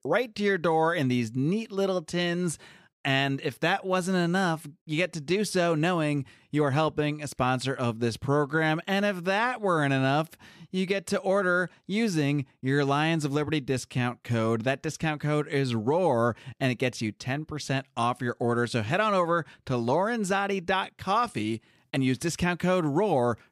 right to your door in these neat little tins. And if that wasn't enough, you get to do so knowing you are helping a sponsor of this program. And if that weren't enough, you get to order using your Lions of Liberty discount code. That discount code is ROAR, and it gets you 10% off your order. So head on over to laurenzotti.coffee and use discount code ROAR.